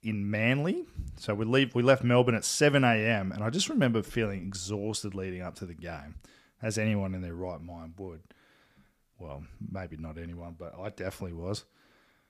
in Manly. So we leave. We left Melbourne at 7 a.m. and I just remember feeling exhausted leading up to the game, as anyone in their right mind would. Well, maybe not anyone, but I definitely was.